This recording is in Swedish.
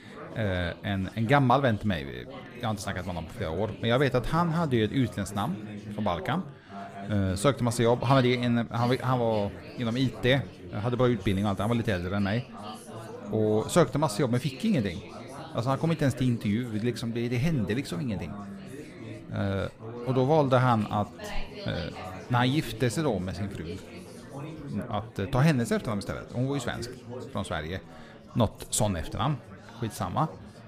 en, en gammal vän till mig. Jag har inte snackat med honom på flera år. Men jag vet att han hade ju ett utländskt namn från Balkan. Sökte man sig jobb. Han, hade en, han var inom IT. Hade bra utbildning och allt. Han var lite äldre än mig. Och sökte massa jobb men fick ingenting. Alltså han kom inte ens till intervju, liksom det, det hände liksom ingenting. Uh, och då valde han att, uh, när han gifte sig då med sin fru, att uh, ta hennes efternamn istället. Hon var ju svensk, från Sverige. Något sånt efternamn, skitsamma.